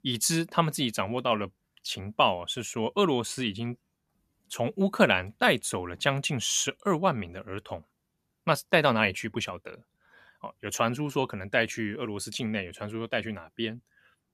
已知他们自己掌握到了情报，是说俄罗斯已经从乌克兰带走了将近十二万名的儿童。那带到哪里去不晓得。哦，有传出说可能带去俄罗斯境内，有传出说带去哪边